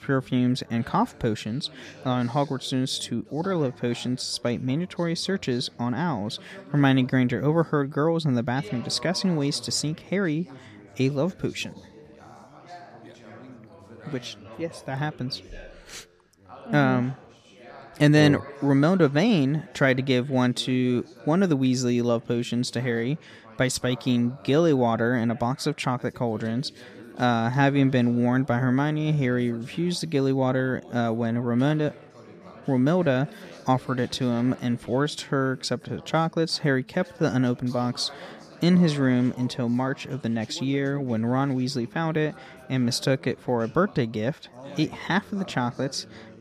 perfumes and cough potions, allowing Hogwarts students to order love potions despite mandatory searches on owls. Hermione Granger overheard girls in the bathroom discussing ways to sink Harry a love potion. Which, yes, that happens mm-hmm. um, and then oh. Romilda Vane tried to give one to one of the Weasley love potions to Harry by spiking gillywater water in a box of chocolate cauldrons, uh having been warned by Hermione, Harry refused the gilly water uh, when Romilda offered it to him and forced her to accept the chocolates. Harry kept the unopened box in his room until March of the next year when Ron Weasley found it and mistook it for a birthday gift, ate half of the chocolates.